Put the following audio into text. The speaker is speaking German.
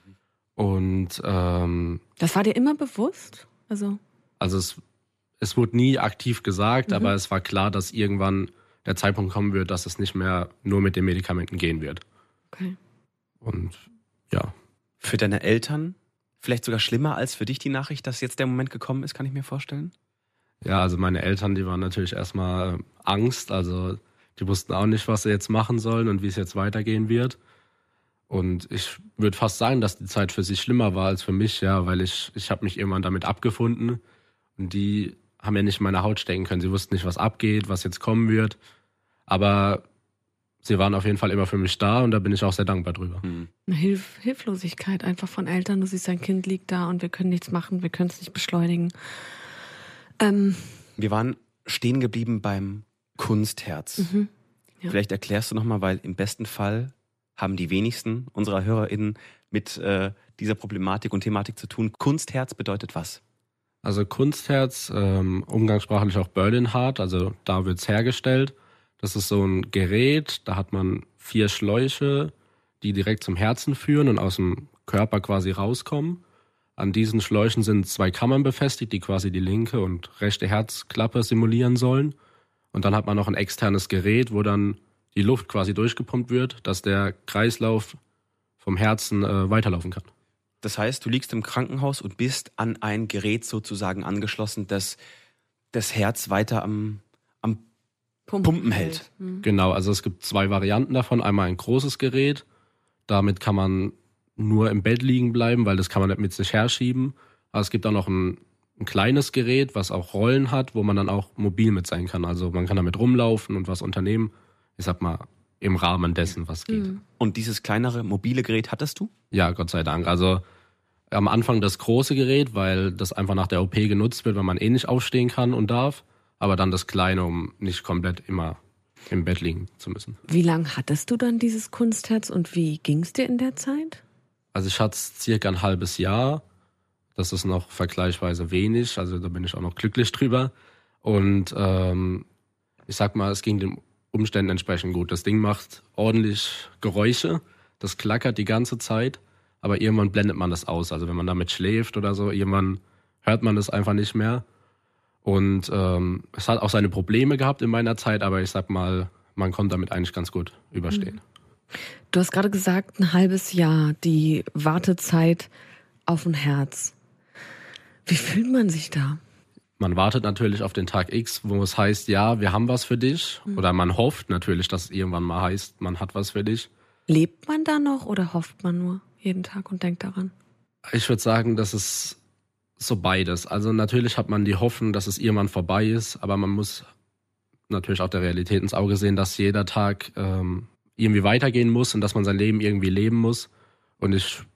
Und ähm, das war dir immer bewusst? Also? Also es. Es wurde nie aktiv gesagt, mhm. aber es war klar, dass irgendwann der Zeitpunkt kommen wird, dass es nicht mehr nur mit den Medikamenten gehen wird. Okay. Und ja. Für deine Eltern vielleicht sogar schlimmer als für dich die Nachricht, dass jetzt der Moment gekommen ist, kann ich mir vorstellen? Ja, also meine Eltern, die waren natürlich erstmal Angst. Also die wussten auch nicht, was sie jetzt machen sollen und wie es jetzt weitergehen wird. Und ich würde fast sagen, dass die Zeit für sie schlimmer war als für mich, ja, weil ich, ich habe mich irgendwann damit abgefunden und die. Haben ja nicht meine Haut stecken können. Sie wussten nicht, was abgeht, was jetzt kommen wird. Aber sie waren auf jeden Fall immer für mich da und da bin ich auch sehr dankbar drüber. Hm. Hilf- Hilflosigkeit einfach von Eltern. Du siehst, sein Kind liegt da und wir können nichts machen, wir können es nicht beschleunigen. Ähm. Wir waren stehen geblieben beim Kunstherz. Mhm. Ja. Vielleicht erklärst du nochmal, weil im besten Fall haben die wenigsten unserer HörerInnen mit äh, dieser Problematik und Thematik zu tun. Kunstherz bedeutet was? Also Kunstherz, umgangssprachlich auch Berlin Heart, also da wird's hergestellt. Das ist so ein Gerät, da hat man vier Schläuche, die direkt zum Herzen führen und aus dem Körper quasi rauskommen. An diesen Schläuchen sind zwei Kammern befestigt, die quasi die linke und rechte Herzklappe simulieren sollen. Und dann hat man noch ein externes Gerät, wo dann die Luft quasi durchgepumpt wird, dass der Kreislauf vom Herzen weiterlaufen kann. Das heißt, du liegst im Krankenhaus und bist an ein Gerät sozusagen angeschlossen, das das Herz weiter am, am Pumpen, Pumpen hält. hält. Mhm. Genau, also es gibt zwei Varianten davon. Einmal ein großes Gerät, damit kann man nur im Bett liegen bleiben, weil das kann man nicht mit sich herschieben. Aber es gibt auch noch ein, ein kleines Gerät, was auch Rollen hat, wo man dann auch mobil mit sein kann. Also man kann damit rumlaufen und was unternehmen. Ich sag mal, im Rahmen dessen, was geht. Mhm. Und dieses kleinere mobile Gerät hattest du? Ja, Gott sei Dank. Also... Am Anfang das große Gerät, weil das einfach nach der OP genutzt wird, weil man ähnlich eh aufstehen kann und darf. Aber dann das Kleine, um nicht komplett immer im Bett liegen zu müssen. Wie lange hattest du dann dieses Kunstherz und wie ging es dir in der Zeit? Also ich hatte es circa ein halbes Jahr. Das ist noch vergleichsweise wenig. Also da bin ich auch noch glücklich drüber. Und ähm, ich sag mal, es ging den Umständen entsprechend gut. Das Ding macht ordentlich Geräusche, das klackert die ganze Zeit. Aber irgendwann blendet man das aus. Also, wenn man damit schläft oder so, irgendwann hört man das einfach nicht mehr. Und ähm, es hat auch seine Probleme gehabt in meiner Zeit, aber ich sag mal, man kommt damit eigentlich ganz gut überstehen. Mhm. Du hast gerade gesagt, ein halbes Jahr, die Wartezeit auf ein Herz. Wie fühlt man sich da? Man wartet natürlich auf den Tag X, wo es heißt, ja, wir haben was für dich. Mhm. Oder man hofft natürlich, dass es irgendwann mal heißt, man hat was für dich. Lebt man da noch oder hofft man nur? Jeden Tag und denkt daran? Ich würde sagen, dass es so beides. Also, natürlich hat man die Hoffen, dass es irgendwann vorbei ist, aber man muss natürlich auch der Realität ins Auge sehen, dass jeder Tag ähm, irgendwie weitergehen muss und dass man sein Leben irgendwie leben muss. Und ich